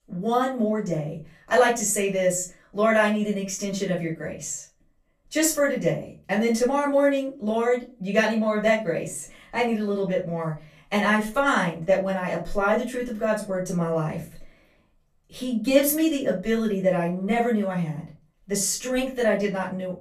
One more day. I like to say this Lord, I need an extension of your grace. Just for today. And then tomorrow morning, Lord, you got any more of that grace? I need a little bit more. And I find that when I apply the truth of God's word to my life, He gives me the ability that I never knew I had, the strength that I did not knew,